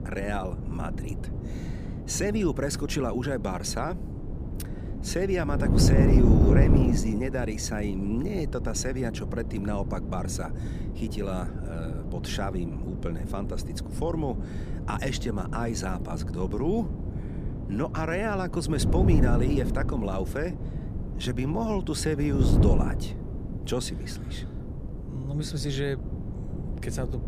Madrid. Seviu preskočila už aj Barsa, Sevia má takú sériu remízy, nedarí sa im. Nie je to tá Sevia, čo predtým naopak Barsa chytila pod Šavim úplne fantastickú formu. A ešte má aj zápas k dobru. No a Real, ako sme spomínali, je v takom laufe, že by mohol tú Seviu zdolať. Čo si myslíš? No myslím si, že keď sa na to